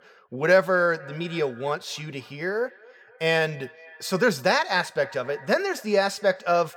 whatever the media wants you to hear and so there's that aspect of it then there's the aspect of